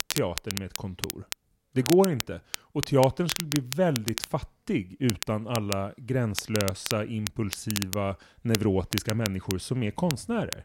teatern med ett kontor. Det går inte. Och teatern skulle bli väldigt fattig utan alla gränslösa, impulsiva, neurotiska människor som är konstnärer.